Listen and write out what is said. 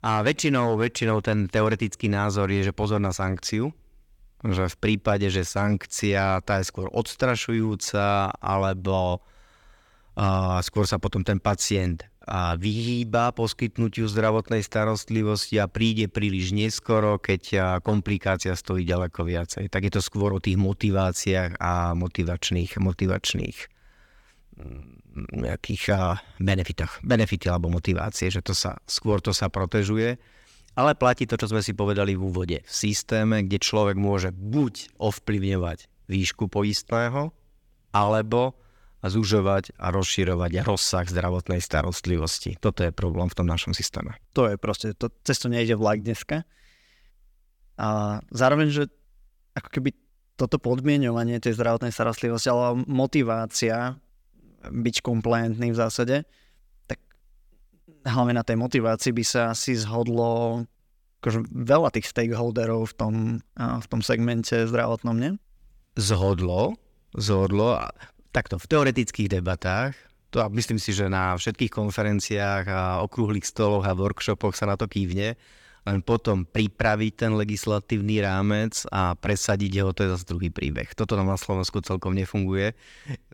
A väčšinou, väčšinou ten teoretický názor je, že pozor na sankciu, že v prípade, že sankcia tá je skôr odstrašujúca alebo a skôr sa potom ten pacient a vyhýba poskytnutiu zdravotnej starostlivosti a príde príliš neskoro, keď komplikácia stojí ďaleko viacej. Tak je to skôr o tých motiváciách a motivačných, motivačných Benefity benefit alebo motivácie, že to sa, skôr to sa protežuje. Ale platí to, čo sme si povedali v úvode. V systéme, kde človek môže buď ovplyvňovať výšku poistného, alebo zúžovať a rozširovať rozsah zdravotnej starostlivosti. Toto je problém v tom našom systéme. To je proste, to cesto nejde vlaj dneska. A zároveň, že ako keby toto podmienovanie tej to zdravotnej starostlivosti alebo motivácia byť kompletný v zásade hlavne na tej motivácii by sa asi zhodlo akože, veľa tých stakeholderov v tom, v tom segmente v zdravotnom, nie? Zhodlo, zhodlo a takto v teoretických debatách to a myslím si, že na všetkých konferenciách a okrúhlých stoloch a workshopoch sa na to kývne, len potom pripraviť ten legislatívny rámec a presadiť ho, to je zase druhý príbeh. Toto tam na Slovensku celkom nefunguje.